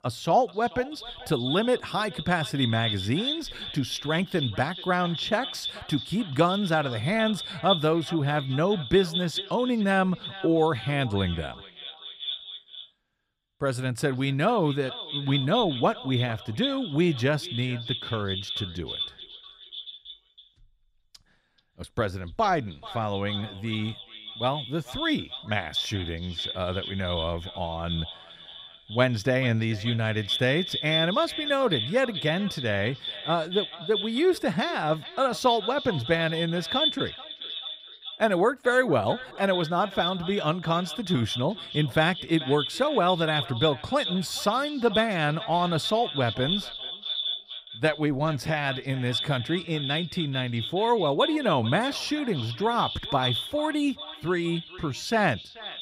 assault weapons, to limit high capacity magazines, to strengthen background checks, to keep guns out of the hands of those who have no business owning them or handling them president said we know that we know what we have to do we just need the courage to do it it was president biden following the well the three mass shootings uh, that we know of on wednesday in these united states and it must be noted yet again today uh, that, that we used to have an assault weapons ban in this country and it worked very well, and it was not found to be unconstitutional. In fact, it worked so well that after Bill Clinton signed the ban on assault weapons that we once had in this country in 1994, well, what do you know? Mass shootings dropped by